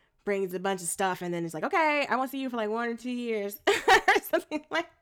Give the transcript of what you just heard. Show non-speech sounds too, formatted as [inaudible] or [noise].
brings a bunch of stuff and then he's like okay i won't see you for like one or two years or [laughs] something